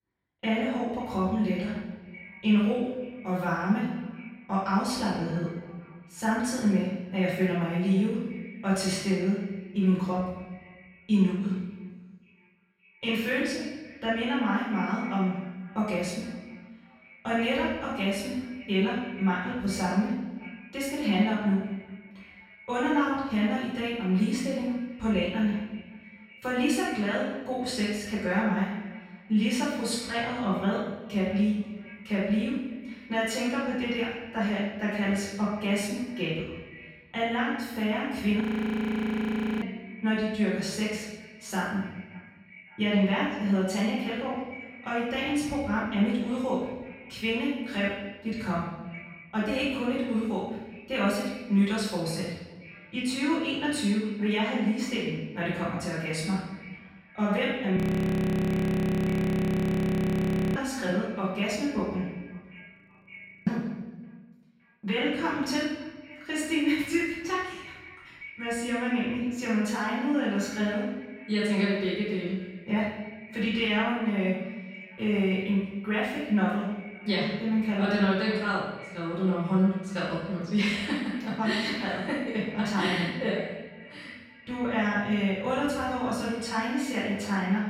Alle hår på kroppen letter. En ro og varme og afslappethed. Samtidig med, at jeg føler mig i live og til stede i min krop. I nuet. En følelse der minder mig meget om orgasme. Og netop orgasme eller mangel på samme, det skal det handle om nu. Underlaget handler i dag om ligestilling på lanerne. For lige så glad, god sex kan gøre mig, lige så frustreret og vred kan jeg blive, kan jeg blive, når jeg tænker på det der der kaldes orgasmegabet. Er langt færre kvinder når de dyrker sex sammen. Jeg er din vært, jeg hedder Tanja Kjeldgaard, og i dagens program er mit udråb, kvinde kræv dit kom. Og det er ikke kun et udråb, det er også et nytårsforsæt. I 2021 vil jeg have ligestilling, når det kommer til orgasmer. Og hvem er mere har skrevet orgasmebogen tegnet? Velkommen til, Christine Tit. Tak. Hvad siger man egentlig? Siger man tegnet eller skrevet? Jeg tænker, det er begge dele. Ja. Fordi det er jo en, øh, øh, en graphic novel, er det, ja. det man kalder. Og det er jo i den grad skrevet, du når håndskrevet, kan man sige. ja. Og tegnet. Ja. Du er øh, 38 år, og så er du tegneserie-Tegner.